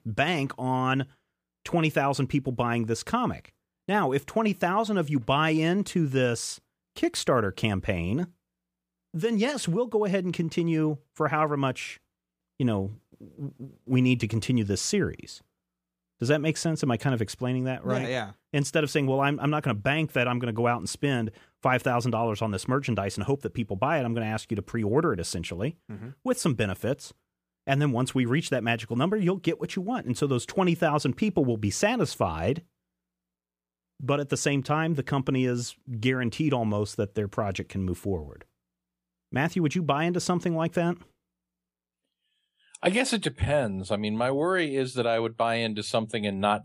bank on twenty thousand people buying this comic. Now, if twenty thousand of you buy into this Kickstarter campaign, then yes, we'll go ahead and continue for however much you know we need to continue this series. Does that make sense? Am I kind of explaining that right? No, yeah. Instead of saying, well, I'm, I'm not going to bank that, I'm going to go out and spend $5,000 on this merchandise and hope that people buy it. I'm going to ask you to pre order it, essentially, mm-hmm. with some benefits. And then once we reach that magical number, you'll get what you want. And so those 20,000 people will be satisfied. But at the same time, the company is guaranteed almost that their project can move forward. Matthew, would you buy into something like that? I guess it depends. I mean, my worry is that I would buy into something and not